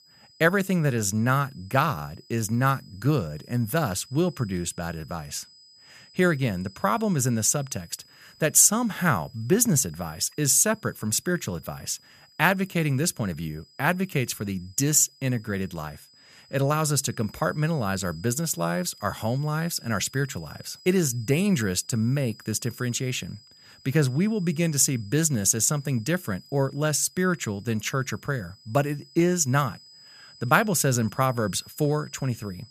Everything that is not God is not good and thus will produce bad advice. Here again, the problem is in the subtext that somehow business advice is separate from spiritual advice. Advocating this point of view advocates for the disintegrated life. It allows us to compartmentalize our business lives, our home lives, and our spiritual lives. It is dangerous to make this differentiation because we will begin to see business as something different or less spiritual than church or prayer, but it is not the bible says in proverbs